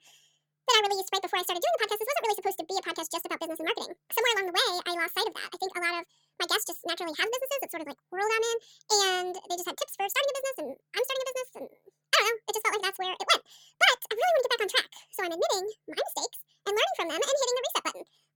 that I released right before I started doing the podcast, this wasn't really supposed to be a podcast just about business and marketing. Somewhere along the way, I lost sight of that. I think a lot of my guests just naturally have businesses. It's sort of like world I'm in. And they just had tips for starting a business and I'm starting a business, and I don't know. It just felt like that's where it went. But I really want to get back on track, so I'm admitting my mistakes and learning from them and hitting the reset button.